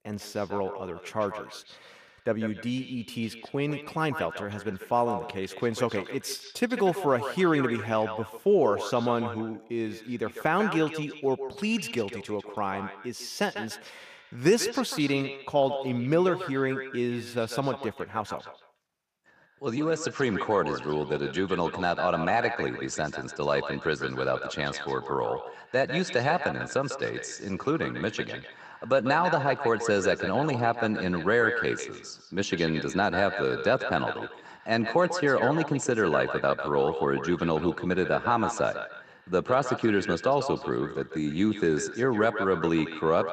and several other charges. WDET's Quinn Kleinfelter has been following the case. Quinn, so, okay, it's typical for a hearing to be held before someone who is either found guilty or pleads guilty to a crime is sentenced. This proceeding, called a Miller hearing, is uh, somewhat different. How so? Well, the U.S. Supreme Court has ruled that a juvenile cannot automatically be sentenced to life in prison without the chance for parole. That used to happen in some states, including Michigan. But now the High Court says that can only happen in rare cases. Michigan does not have the death penalty. And courts here only consider life without parole for a juvenile who committed a homicide. The prosecutors must also prove that the youth is irreparably